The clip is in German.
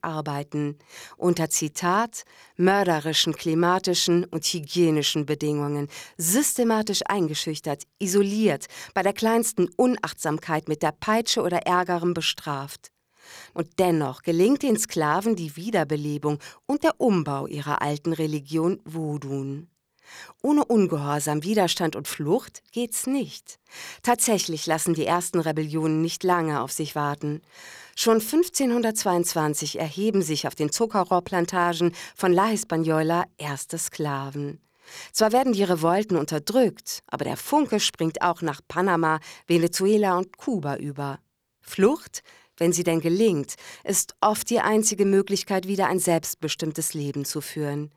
arbeiten, unter Zitat, mörderischen klimatischen und hygienischen Bedingungen, systematisch eingeschüchtert, isoliert, bei der kleinsten Unachtsamkeit mit der Peitsche oder Ärgerem bestraft. Und dennoch gelingt den Sklaven die Wiederbelebung und der Umbau ihrer alten Religion Wudun. Ohne Ungehorsam, Widerstand und Flucht geht's nicht. Tatsächlich lassen die ersten Rebellionen nicht lange auf sich warten. Schon 1522 erheben sich auf den Zuckerrohrplantagen von La Hispaniola erste Sklaven. Zwar werden die Revolten unterdrückt, aber der Funke springt auch nach Panama, Venezuela und Kuba über. Flucht? wenn sie denn gelingt, ist oft die einzige möglichkeit, wieder ein selbstbestimmtes leben zu führen.